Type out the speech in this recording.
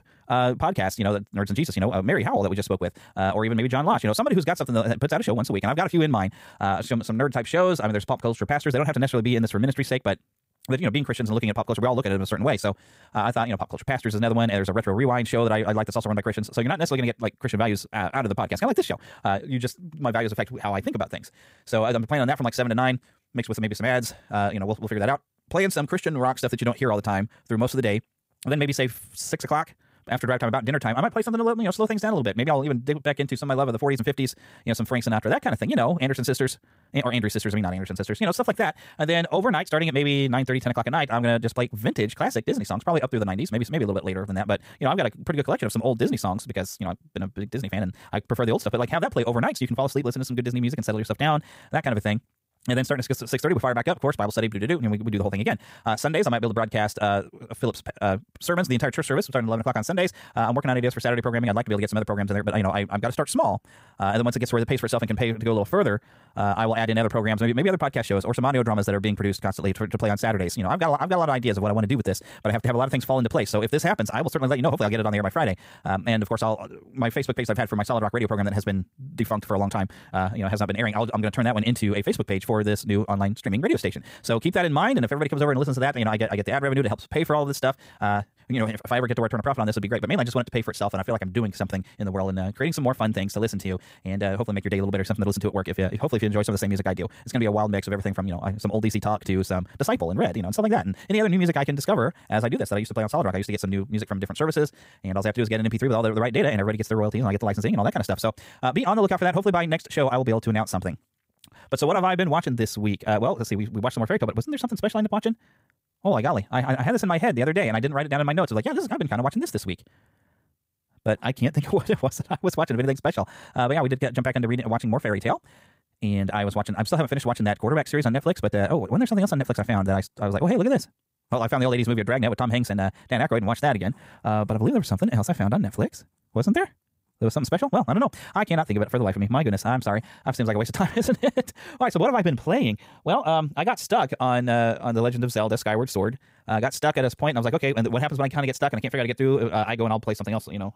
Uh, podcast. You know, that nerds and Jesus. You know, uh, Mary Howell that we just spoke with, uh, or even maybe John Losh, You know, somebody who's got something that puts out a show once a week. And I've got a few in mind. Uh, some some nerd type shows. I mean, there's pop culture pastors. They don't have to necessarily be in this for ministry sake, but that you know, being Christians and looking at pop culture, we all look at it in a certain way. So. Uh, I thought, you know, Pop Culture Pastors is another one, and there's a Retro Rewind show that I, I like that's also run by Christians. So you're not necessarily going to get, like, Christian values uh, out of the podcast, I like this show. Uh, you just, my values affect how I think about things. So I'm planning on that from, like, 7 to 9, mixed with some, maybe some ads. Uh, you know, we'll, we'll figure that out. Playing some Christian rock stuff that you don't hear all the time through most of the day, and then maybe, say, f- 6 o'clock, after drive time about dinner time i might play something a little you know slow things down a little bit maybe i'll even dig back into some of my love of the 40s and 50s you know some frank sinatra that kind of thing you know anderson sisters or andrew sisters i mean not anderson sisters you know stuff like that and then overnight starting at maybe 9 30 10 o'clock at night i'm gonna just play vintage classic disney songs probably up through the 90s maybe maybe a little bit later than that but you know i've got a pretty good collection of some old disney songs because you know i'm been a big Disney fan, and I prefer the old stuff. But like, have that play overnight so you can fall asleep, listen to some good Disney music, and settle yourself down—that kind of a thing. And then starting at six thirty, we fire back up. Of course, Bible study, do do do, and we we do the whole thing again. Uh, Sundays, I might be able to broadcast uh, a Phillips uh, sermons, the entire church service. We're starting at eleven o'clock on Sundays. Uh, I'm working on ideas for Saturday programming. I'd like to be able to get some other programs in there, but you know, I I've got to start small. Uh, and then once it gets to where it pays for itself and can pay to go a little further, uh, I will add in other programs, maybe maybe other podcast shows or some audio dramas that are being produced constantly to, to play on Saturdays. You know, I've got a lot, I've got a lot of ideas of what I want to do with this, but I have to have a lot of things fall into place. So if this happens, I will certainly let you know. Hopefully, I'll get it on the air by Friday, um, and of course, I'll my Facebook page that I've had for my Solid Rock Radio program that has been. Defunct for a long time, uh, you know, has not been airing. I'll, I'm going to turn that one into a Facebook page for this new online streaming radio station. So keep that in mind. And if everybody comes over and listens to that, you know, I get, I get the ad revenue to helps pay for all of this stuff. Uh, you know, if, if I ever get to where I turn a profit on this, would be great. But mainly, I just want it to pay for itself. And I feel like I'm doing something in the world and uh, creating some more fun things to listen to and uh, hopefully make your day a little better, something to listen to at work. If you, hopefully, if you enjoy some of the same music I do, it's going to be a wild mix of everything from, you know, some old DC talk to some Disciple and Red, you know, and stuff like that. And any other new music I can discover as I do this that I used to play on Solid Rock, I used to get some new music from different services. And all they have to do is get an MP3 with all the, the right data, and everybody gets their royalties, and I get the licensing and all that kind of stuff. So uh, be on the lookout for that. Hopefully by next show I will be able to announce something. But so what have I been watching this week? Uh, well, let's see. We, we watched some more Fairy Tale, but wasn't there something special I ended up watching? Oh, my golly. I, I, I had this in my head the other day, and I didn't write it down in my notes. I was like, yeah, this is. I've been kind of watching this this week. But I can't think of what it was that I was watching, of anything special. Uh, but yeah, we did get, jump back into reading and watching more Fairy Tale. And I was watching, I still haven't finished watching that quarterback series on Netflix. But uh, oh, wasn't there something else on Netflix I found that I, I was like, oh, hey, look at this? Well, I found the old 80s movie of Dragnet with Tom Hanks and uh, Dan Aykroyd and watched that again. Uh, but I believe there was something else I found on Netflix, wasn't there? There was something special. Well, I don't know. I cannot think of it for the life of me. My goodness, I'm sorry. That seems like a waste of time, isn't it? All right. So, what have I been playing? Well, um, I got stuck on uh, on the Legend of Zelda: Skyward Sword. I uh, got stuck at a point and I was like, okay, and th- what happens when I kind of get stuck and I can't figure out how to get through? Uh, I go and I'll play something else, you know,